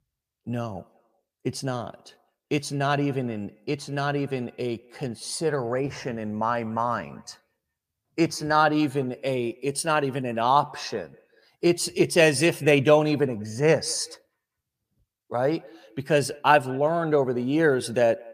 no. It's not. It's not even in it's not even a consideration in my mind. It's not even a it's not even an option. It's it's as if they don't even exist. Right? Because I've learned over the years that,